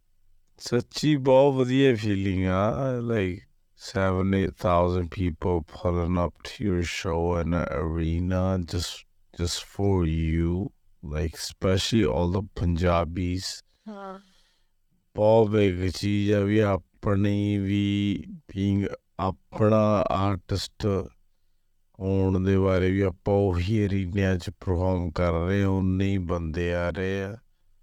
ਸੱਚੀ ਬਹੁਤ ਵਧੀਆ ਫੀਲਿੰਗ ਆ like 7-8000 people pulling up to your show in a Arena Jas Jas for you like specially ਆਲ ਦਾ ਪੰਜਾਬੀਸ ਹਾਂ ਬਹੁਤ ਵੇਗ ਚੀਜ਼ ਆ ਵੀ ਆਪਣੀ ਵੀ ਬੀਇੰਗ ਆਪਣਾ ਆਰਟਿਸਟ ਹੋਣ ਦੇ ਬਾਰੇ ਵੀ ਆਪਾਂ ਉਹੀ ਏਰੀਆ ਚ ਪਰਫਾਰਮ ਕਰ ਰਹੇ ਹਾਂ ਉਹ ਨਹੀਂ ਬੰਦੇ ਆ ਰਹੇ ਆ